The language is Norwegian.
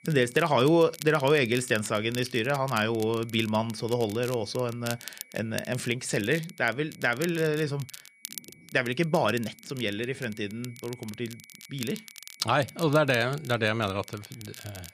dere, har jo, dere har jo Egil Stenshagen i styret. Han er jo bilmann så det holder, og også en, en, en flink selger. Det, det, liksom, det er vel ikke bare nett som gjelder i fremtiden når det kommer til biler? Nei. Og det er det, det er det jeg mener. at